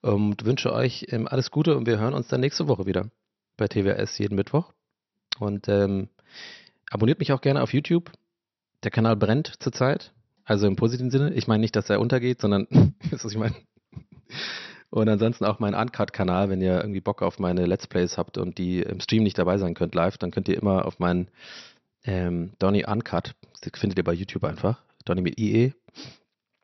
und wünsche euch ähm, alles Gute und wir hören uns dann nächste Woche wieder bei TWS jeden Mittwoch und ähm, abonniert mich auch gerne auf YouTube. Der Kanal brennt zurzeit, also im positiven Sinne. Ich meine nicht, dass er untergeht, sondern ist, was ich meine. Und ansonsten auch meinen Uncut-Kanal, wenn ihr irgendwie Bock auf meine Let's Plays habt und die im Stream nicht dabei sein könnt live, dann könnt ihr immer auf meinen ähm, Donny Uncut, das findet ihr bei YouTube einfach, Donny mit IE,